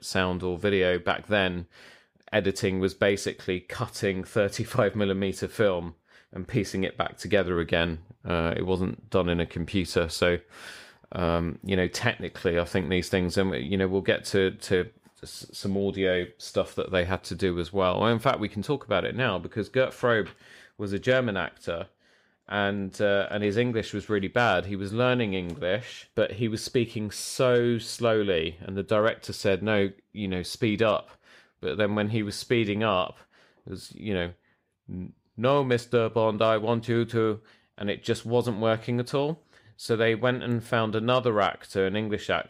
sound or video back then Editing was basically cutting 35 millimeter film and piecing it back together again. Uh, it wasn't done in a computer, so um, you know technically, I think these things. And we, you know, we'll get to to some audio stuff that they had to do as well. well. In fact, we can talk about it now because Gert Frobe was a German actor, and uh, and his English was really bad. He was learning English, but he was speaking so slowly, and the director said, "No, you know, speed up." but then when he was speeding up it was you know no Mr Bond I want you to and it just wasn't working at all so they went and found another actor an english